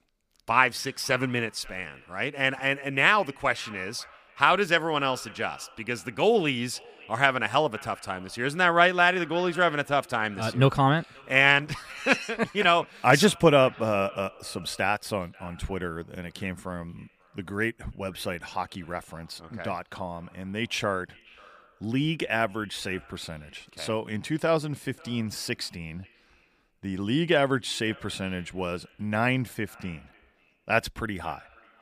Five, six, seven minute span, right? And, and, and now the question is how does everyone else adjust? Because the goalies are having a hell of a tough time this year. Isn't that right, Laddie? The goalies are having a tough time this uh, year. No comment. And, you know. I just put up uh, uh, some stats on, on Twitter and it came from the great website hockeyreference.com okay. and they chart league average save percentage. Okay. So in 2015 16, the league average save percentage was 915. That's pretty high.